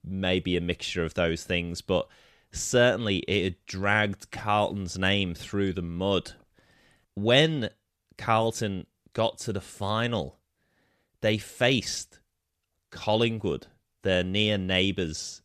maybe a mixture of those things, but certainly it had dragged Carlton's name through the mud. When Carlton got to the final, they faced Collingwood their near neighbors